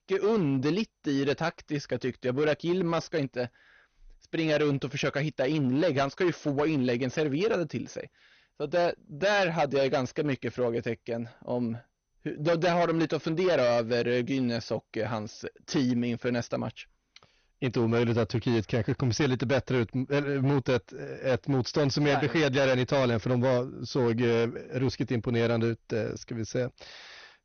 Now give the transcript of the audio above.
underligt i det taktiska tyckte jag. Burak Yilmaz ska inte springa runt och försöka hitta inlägg. Han ska ju få inläggen serverade till sig. Så där, där hade jag ganska mycket frågetecken om det har de lite att fundera över, Gynnes och hans team inför nästa match. Inte omöjligt att Turkiet kanske kommer se lite bättre ut eller, mot ett, ett motstånd som Sverige. är beskedligare än Italien, för de var, såg eh, ruskigt imponerande ut, eh, ska vi